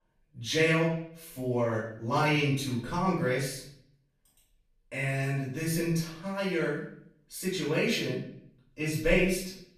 jail for lying to Congress. And this entire situation is based